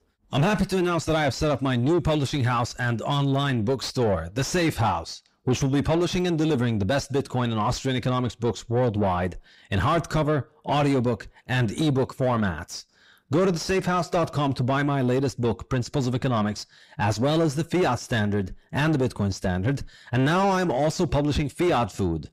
I'm happy to announce that I have set up my new publishing house and online bookstore, The Safe House which will be publishing and delivering the best bitcoin and austrian economics books worldwide in hardcover, audiobook and ebook formats. Go to the safehouse.com to buy my latest book, Principles of Economics, as well as the Fiat Standard and the Bitcoin Standard. And now I'm also publishing Fiat Food,